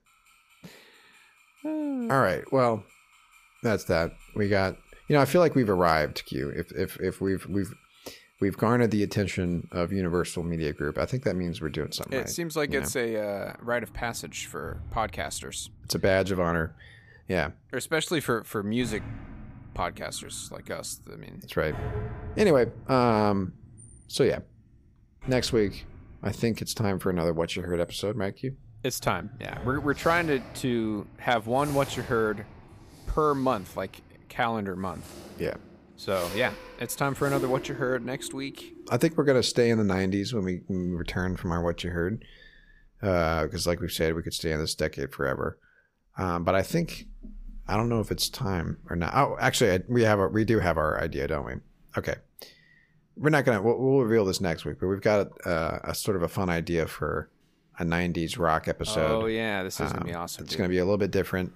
All right. Well, that's that. We got, you know, I feel like we've arrived, Q. If, if, if we've, we've, We've garnered the attention of Universal Media Group. I think that means we're doing something. It right. seems like you it's know? a uh, rite of passage for podcasters. It's a badge of honor, yeah, especially for, for music podcasters like us. I mean, that's right. Anyway, um, so yeah, next week I think it's time for another what you heard episode, right Q? It's time. Yeah, we're we're trying to, to have one what you heard per month, like calendar month. Yeah. So yeah, it's time for another "What You Heard" next week. I think we're gonna stay in the '90s when we return from our "What You Heard" because, uh, like we've said, we could stay in this decade forever. Um, but I think I don't know if it's time or not. Oh, actually, we have a, we do have our idea, don't we? Okay, we're not gonna we'll, we'll reveal this next week, but we've got a, a sort of a fun idea for a '90s rock episode. Oh yeah, this is um, gonna be awesome. It's dude. gonna be a little bit different,